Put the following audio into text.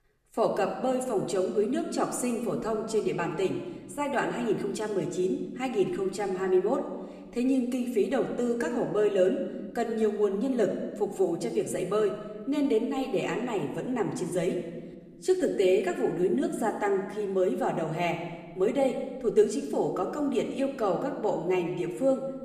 phổ cập bơi phòng chống đuối nước cho sinh phổ thông trên địa bàn tỉnh giai đoạn 2019-2021. Thế nhưng kinh phí đầu tư các hồ bơi lớn cần nhiều nguồn nhân lực phục vụ cho việc dạy bơi nên đến nay đề án này vẫn nằm trên giấy. Trước thực tế các vụ đuối nước gia tăng khi mới vào đầu hè, mới đây Thủ tướng Chính phủ có công điện yêu cầu các bộ ngành địa phương